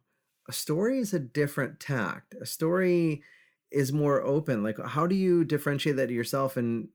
a story is a different tact a story is more open like how do you differentiate that to yourself and